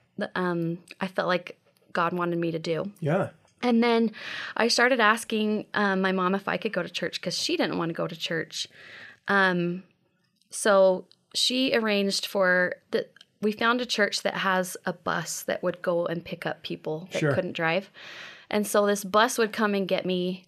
um I felt like God wanted me to do. Yeah. And then I started asking um, my mom if I could go to church cuz she didn't want to go to church. Um so she arranged for that. We found a church that has a bus that would go and pick up people that sure. couldn't drive. And so this bus would come and get me.